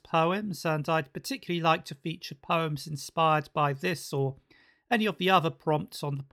Poems, and I'd particularly like to feature poems inspired by this or any of the other prompts on the